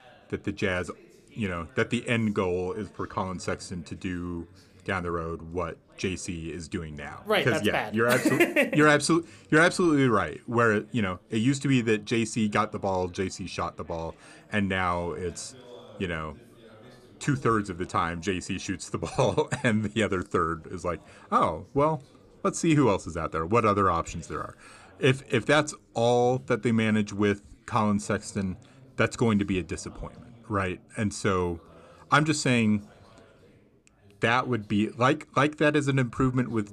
that the Jazz, you know, that the end goal is for Colin Sexton to do. Down the road, what JC is doing now, right? That's yeah, bad. You're absolutely, you're absolutely, you're absolutely right. Where it, you know it used to be that JC got the ball, JC shot the ball, and now it's you know two thirds of the time JC shoots the ball, and the other third is like, oh well, let's see who else is out there, what other options there are. If if that's all that they manage with Colin Sexton, that's going to be a disappointment, right? And so I'm just saying. That would be, like like that is an improvement with